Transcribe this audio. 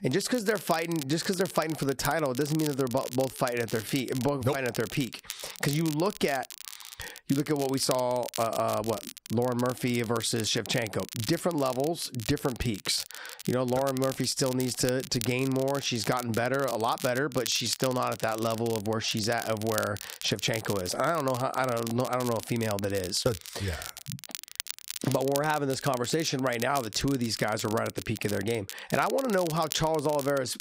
And just cuz they're fighting, just cuz they're fighting for the title it doesn't mean that they're bo- both fighting at their feet. Both nope. fighting at their peak. Cuz you look at you look at what we saw uh, uh what Lauren Murphy versus Shevchenko. Different levels, different peaks. You know Lauren Murphy still needs to to gain more. She's gotten better, a lot better, but she's still not at that level of where she's at of where Shevchenko is. I don't know how I don't know I don't know a female that is. But, yeah. But we're having this conversation right now. The two of these guys are right at the peak of their game, and I want to know how Charles Oliveira's uh,